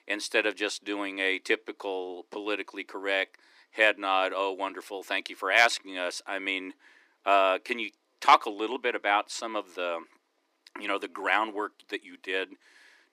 instead of just doing a typical politically correct head nod. Oh, wonderful! Thank you for asking us. I mean, uh, can you talk a little bit about some of the, you know, the groundwork that you did